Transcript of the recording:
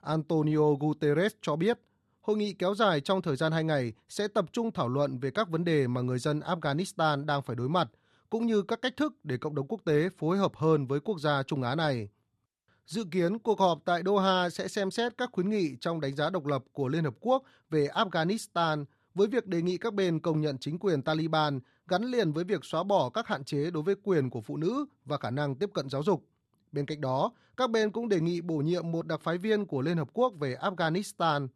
Antonio Guterres cho biết, hội nghị kéo dài trong thời gian 2 ngày sẽ tập trung thảo luận về các vấn đề mà người dân Afghanistan đang phải đối mặt, cũng như các cách thức để cộng đồng quốc tế phối hợp hơn với quốc gia Trung Á này. Dự kiến cuộc họp tại Doha sẽ xem xét các khuyến nghị trong đánh giá độc lập của Liên hợp quốc về Afghanistan với việc đề nghị các bên công nhận chính quyền Taliban gắn liền với việc xóa bỏ các hạn chế đối với quyền của phụ nữ và khả năng tiếp cận giáo dục bên cạnh đó các bên cũng đề nghị bổ nhiệm một đặc phái viên của liên hợp quốc về afghanistan